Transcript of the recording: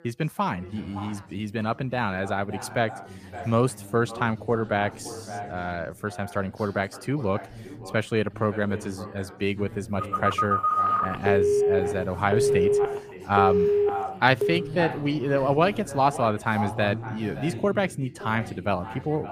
He's been fine. He, he's he's been up and down, as I would expect. Most first-time quarterbacks, uh, first-time starting quarterbacks, to look, especially at a program that's as, as big with as much pressure as as at Ohio State. Um, I think that we you know, what gets lost a lot of the time is that you know, these quarterbacks need time to develop. People